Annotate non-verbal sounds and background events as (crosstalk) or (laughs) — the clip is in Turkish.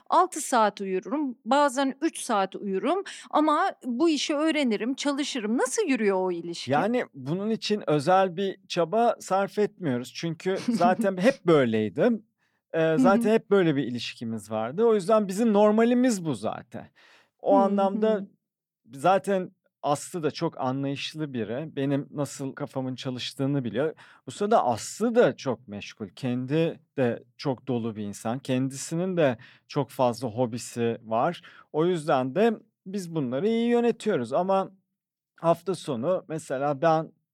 6 saat uyurum, bazen 3 saat uyurum ama bu işi öğrenirim, çalışırım. Nasıl yürüyor o ilişki? Yani bunun için özel bir çaba sarf etmiyoruz. Çünkü zaten hep böyleydim. (laughs) ee, zaten hep böyle bir ilişkimiz vardı. O yüzden bizim normalimiz bu zaten. O (laughs) anlamda zaten... Aslı da çok anlayışlı biri. Benim nasıl kafamın çalıştığını biliyor. O sırada aslı da çok meşgul. Kendi de çok dolu bir insan. Kendisinin de çok fazla hobisi var. O yüzden de biz bunları iyi yönetiyoruz ama hafta sonu mesela ben